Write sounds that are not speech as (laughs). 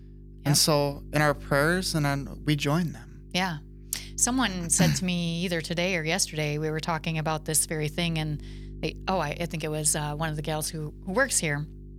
and so in our prayers and on, we join them yeah someone said (laughs) to me either today or yesterday we were talking about this very thing and they oh i think it was uh, one of the gals who, who works here